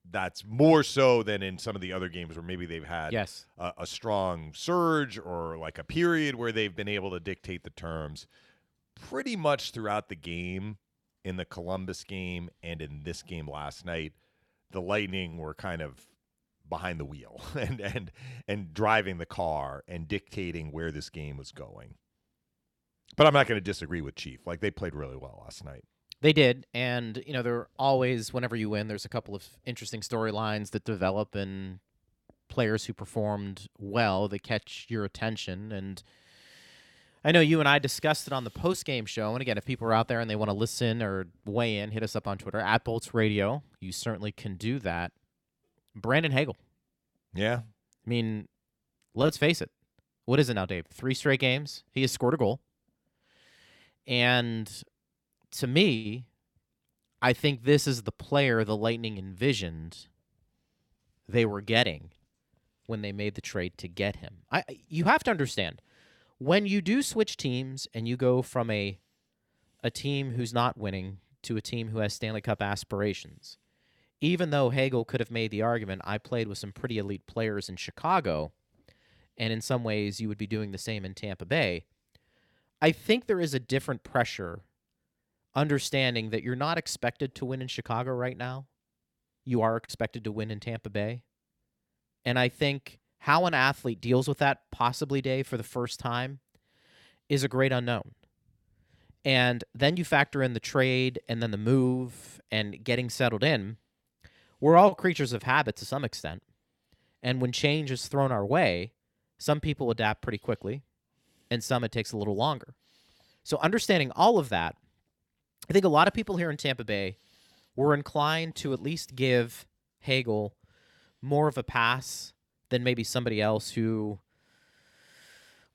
that's more so than in some of the other games where maybe they've had yes. a, a strong surge or like a period where they've been able to dictate the terms pretty much throughout the game in the Columbus game and in this game last night the lightning were kind of behind the wheel and and and driving the car and dictating where this game was going but i'm not going to disagree with chief like they played really well last night they did, and you know, they're always whenever you win. There's a couple of interesting storylines that develop, and players who performed well they catch your attention. And I know you and I discussed it on the post game show. And again, if people are out there and they want to listen or weigh in, hit us up on Twitter at Bolts Radio. You certainly can do that. Brandon Hagel. Yeah. I mean, let's face it. What is it now, Dave? Three straight games he has scored a goal, and to me i think this is the player the lightning envisioned they were getting when they made the trade to get him i you have to understand when you do switch teams and you go from a a team who's not winning to a team who has stanley cup aspirations even though hegel could have made the argument i played with some pretty elite players in chicago and in some ways you would be doing the same in tampa bay i think there is a different pressure Understanding that you're not expected to win in Chicago right now. You are expected to win in Tampa Bay. And I think how an athlete deals with that possibly day for the first time is a great unknown. And then you factor in the trade and then the move and getting settled in. We're all creatures of habit to some extent. And when change is thrown our way, some people adapt pretty quickly and some it takes a little longer. So understanding all of that. I think a lot of people here in Tampa Bay were inclined to at least give Hagel more of a pass than maybe somebody else who